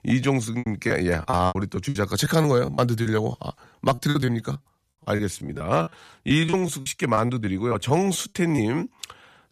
이종숙님께, 예, 아, 우리 또 주의 작가 체크하는 거예요? 만두 드리려고? 아, 막 드려도 됩니까? 알겠습니다. 이종숙 쉽께 만두 드리고요. 정수태님,